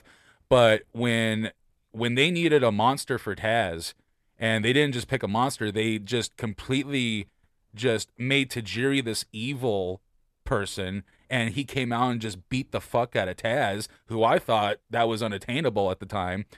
But when, when they needed a monster for Taz, and they didn't just pick a monster, they just completely just made Tajiri this evil person, and he came out and just beat the fuck out of Taz, who I thought that was unattainable at the time.